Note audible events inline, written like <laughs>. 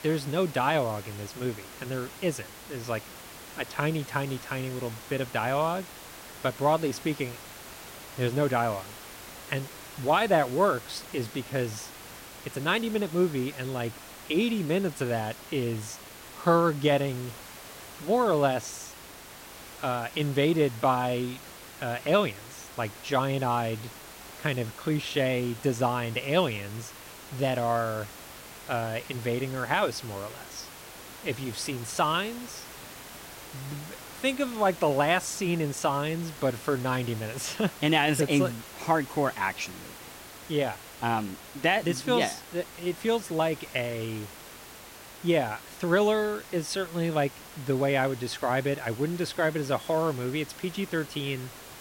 there's no dialogue in this movie and there isn't there's like a tiny tiny tiny little bit of dialogue but broadly speaking there's no dialogue. And why that works is because it's a 90 minute movie, and like 80 minutes of that is her getting more or less uh, invaded by uh, aliens, like giant eyed, kind of cliche designed aliens that are uh, invading her house more or less. If you've seen signs, the, think of like the last scene in Signs, but for ninety minutes, <laughs> and as <laughs> a like, hardcore action movie. Yeah, um, that this it, yeah. it feels like a yeah thriller is certainly like the way I would describe it. I wouldn't describe it as a horror movie. It's PG thirteen.